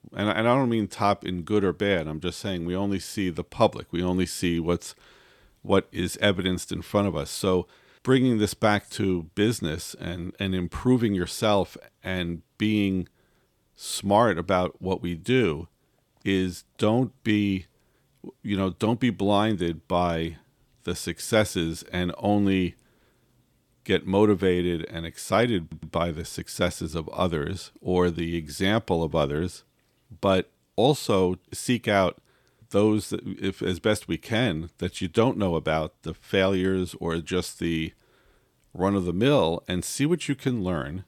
and I don't mean top in good or bad. I'm just saying we only see the public. We only see what's, what is evidenced in front of us. So bringing this back to business and, and improving yourself and being smart about what we do is don't be you know don't be blinded by the successes and only get motivated and excited by the successes of others or the example of others but also seek out those that, if as best we can that you don't know about the failures or just the run of the mill and see what you can learn